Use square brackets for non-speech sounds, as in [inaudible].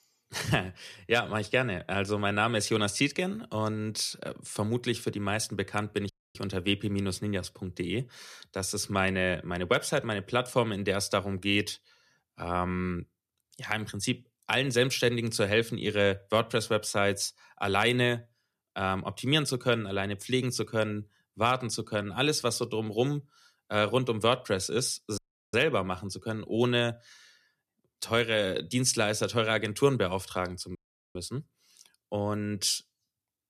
[laughs] ja, mache ich gerne. Also mein Name ist Jonas Tiedgen und äh, vermutlich für die meisten bekannt bin ich unter wp-ninjas.de. Das ist meine meine Website, meine Plattform, in der es darum geht, ähm, ja, im Prinzip allen Selbstständigen zu helfen, ihre WordPress-Websites alleine ähm, optimieren zu können, alleine pflegen zu können, warten zu können, alles was so drumherum äh, rund um WordPress ist, selber machen zu können, ohne Teure Dienstleister, teure Agenturen beauftragen zu müssen. Und